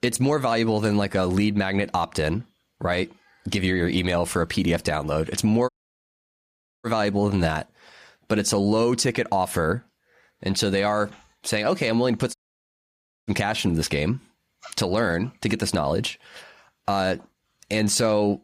it's more valuable than like a lead magnet opt-in right give you your email for a pdf download it's more valuable than that but it's a low ticket offer and so they are saying okay i'm willing to put some cash into this game to learn to get this knowledge uh, and so